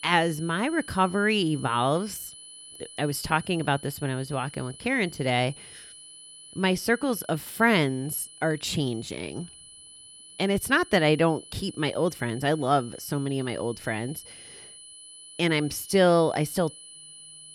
as my recovery evolves, I was talking about this when I was walking with Karen today. My circles of friends are changing. And it's not that I don't keep my old friends, I love so many of my old friends. And I'm still, I still